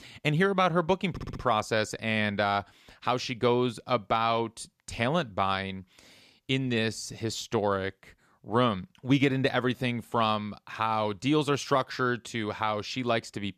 and hear about her booking process and uh, how she goes about talent buying in this historic room we get into everything from how deals are structured to how she likes to be